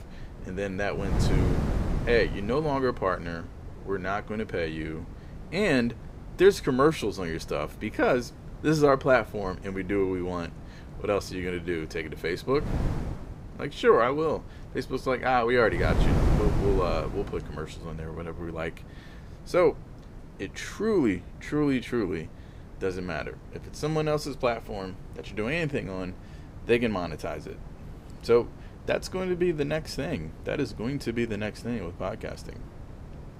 And then that went to hey, you're no longer a partner, we're not gonna pay you, and there's commercials on your stuff because. This is our platform, and we do what we want. What else are you gonna do? Take it to Facebook? Like, sure, I will. Facebook's like, ah, we already got you. We'll we we'll, uh, we'll put commercials on there, whatever we like. So, it truly, truly, truly doesn't matter if it's someone else's platform that you're doing anything on; they can monetize it. So, that's going to be the next thing. That is going to be the next thing with podcasting,